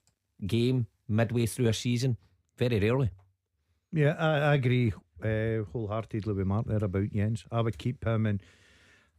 game midway through a season? Very rarely. Yeah, I, I agree uh, wholeheartedly with Mark there about Jens. I would keep him and